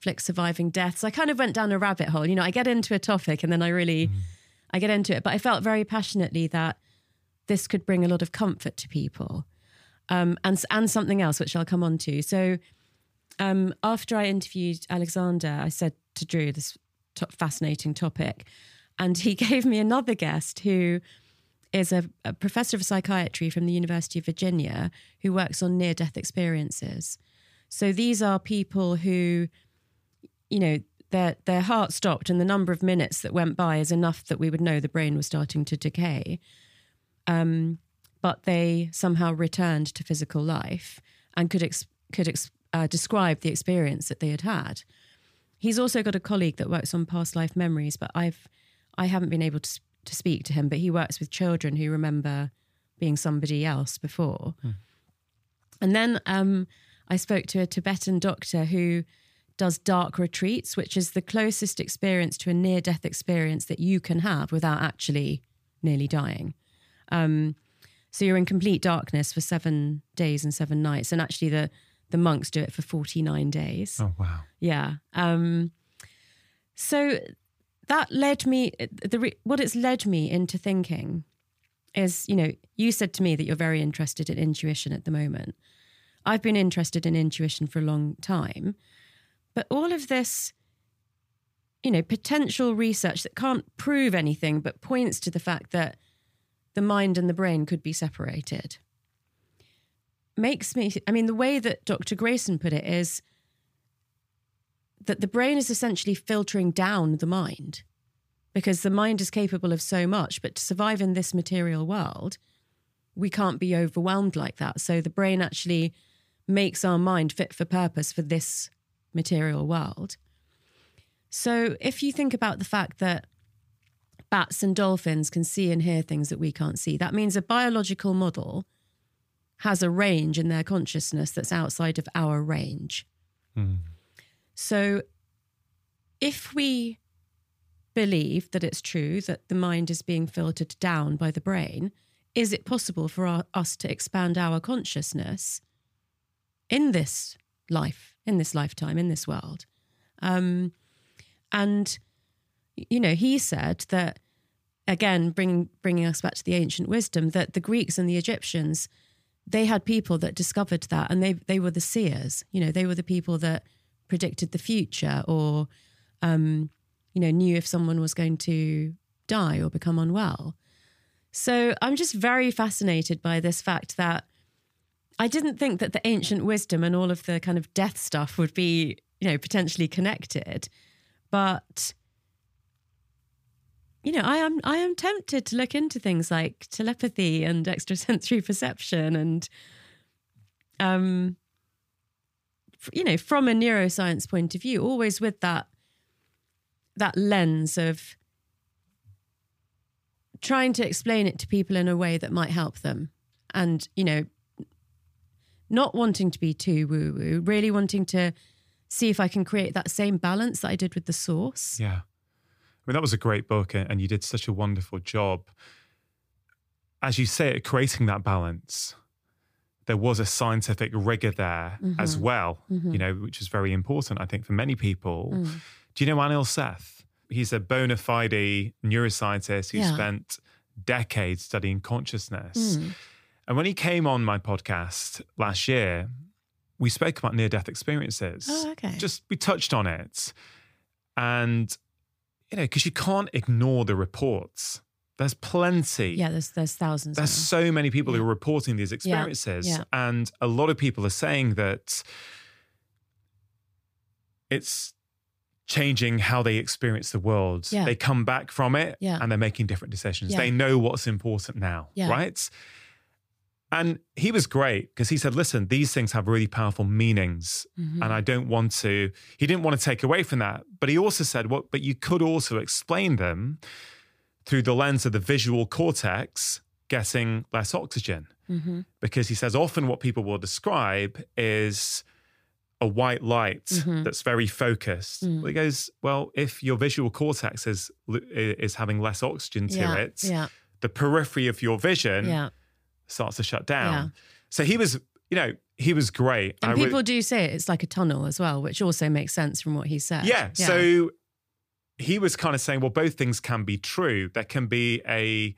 surviving deaths so i kind of went down a rabbit hole you know i get into a topic and then i really mm. i get into it but i felt very passionately that this could bring a lot of comfort to people um, and, and something else which i'll come on to so um, after i interviewed alexander i said to drew this to- fascinating topic and he gave me another guest who is a, a professor of psychiatry from the University of Virginia who works on near-death experiences. So these are people who, you know, their their heart stopped, and the number of minutes that went by is enough that we would know the brain was starting to decay. Um, but they somehow returned to physical life and could ex- could ex- uh, describe the experience that they had had. He's also got a colleague that works on past life memories, but I've I haven't been able to. Sp- to speak to him, but he works with children who remember being somebody else before. Hmm. And then um, I spoke to a Tibetan doctor who does dark retreats, which is the closest experience to a near-death experience that you can have without actually nearly dying. Um, so you're in complete darkness for seven days and seven nights, and actually the the monks do it for forty nine days. Oh wow! Yeah. Um, so that led me the, what it's led me into thinking is you know you said to me that you're very interested in intuition at the moment i've been interested in intuition for a long time but all of this you know potential research that can't prove anything but points to the fact that the mind and the brain could be separated makes me i mean the way that dr grayson put it is that the brain is essentially filtering down the mind because the mind is capable of so much. But to survive in this material world, we can't be overwhelmed like that. So the brain actually makes our mind fit for purpose for this material world. So if you think about the fact that bats and dolphins can see and hear things that we can't see, that means a biological model has a range in their consciousness that's outside of our range. Mm. So, if we believe that it's true that the mind is being filtered down by the brain, is it possible for our, us to expand our consciousness in this life, in this lifetime, in this world? Um, and you know, he said that again, bringing bringing us back to the ancient wisdom that the Greeks and the Egyptians they had people that discovered that, and they they were the seers. You know, they were the people that predicted the future or um you know knew if someone was going to die or become unwell. So I'm just very fascinated by this fact that I didn't think that the ancient wisdom and all of the kind of death stuff would be you know potentially connected but you know I am I am tempted to look into things like telepathy and extrasensory perception and um you know, from a neuroscience point of view, always with that that lens of trying to explain it to people in a way that might help them, and you know, not wanting to be too woo-woo, really wanting to see if I can create that same balance that I did with the source. Yeah. I mean, that was a great book and you did such a wonderful job, as you say, at creating that balance. There was a scientific rigor there mm-hmm. as well, mm-hmm. you know, which is very important, I think, for many people. Mm. Do you know Anil Seth? He's a bona fide neuroscientist who yeah. spent decades studying consciousness. Mm. And when he came on my podcast last year, we spoke about near death experiences. Oh, okay. Just we touched on it. And, you know, because you can't ignore the reports there's plenty yeah there's, there's thousands there's around. so many people yeah. who are reporting these experiences yeah. Yeah. and a lot of people are saying that it's changing how they experience the world yeah. they come back from it yeah. and they're making different decisions yeah. they know what's important now yeah. right and he was great because he said listen these things have really powerful meanings mm-hmm. and i don't want to he didn't want to take away from that but he also said what well, but you could also explain them through the lens of the visual cortex, getting less oxygen, mm-hmm. because he says often what people will describe is a white light mm-hmm. that's very focused. Mm-hmm. Well, he goes, "Well, if your visual cortex is is having less oxygen to yeah, it, yeah. the periphery of your vision yeah. starts to shut down." Yeah. So he was, you know, he was great. And I people re- do say it's like a tunnel as well, which also makes sense from what he said. Yeah, yeah. so he was kind of saying well both things can be true there can be a